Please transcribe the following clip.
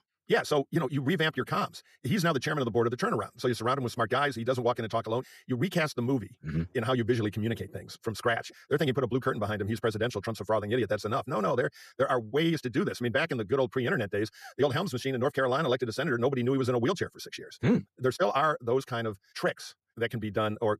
Yeah. So, you know, you revamp your comms. He's now the chairman of the board of the turnaround. So you surround him with smart guys. He doesn't walk in and talk alone. You recast the movie mm-hmm. in how you visually communicate things from scratch. They're thinking put a blue curtain behind him. He's presidential. Trump's a frothing idiot. That's enough. No, no. There, there are ways to do this. I mean, back in the good old pre internet days, the old Helms machine in North Carolina elected a senator. Nobody knew he was in a wheelchair for six years. Mm. There still are those kind of tricks. That can be done or